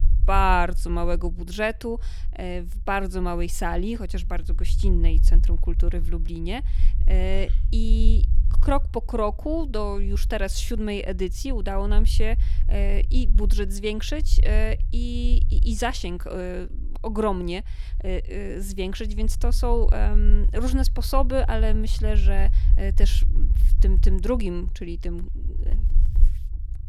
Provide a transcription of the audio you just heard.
bardzo małego budżetu, y, w bardzo małej sali, chociaż bardzo gościnnej Centrum Kultury w Lublinie. Y, I... Krok po kroku do już teraz siódmej edycji udało nam się i budżet zwiększyć, i, i, i zasięg ogromnie zwiększyć, więc to są różne sposoby, ale myślę, że też w tym, tym drugim, czyli tym.